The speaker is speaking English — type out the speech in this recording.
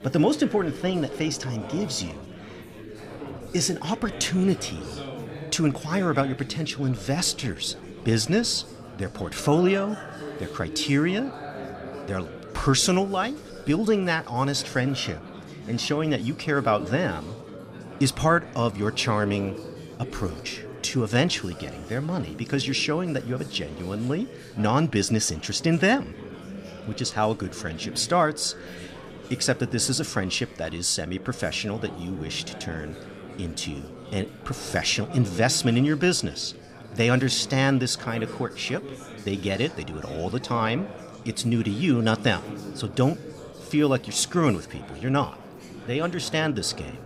But the most important thing that FaceTime gives you is an opportunity to inquire about your potential investors' business, their portfolio, their criteria, their personal life, building that honest friendship and showing that you care about them. Is part of your charming approach to eventually getting their money because you're showing that you have a genuinely non business interest in them, which is how a good friendship starts, except that this is a friendship that is semi professional that you wish to turn into a professional investment in your business. They understand this kind of courtship, they get it, they do it all the time. It's new to you, not them. So don't feel like you're screwing with people. You're not. They understand this game.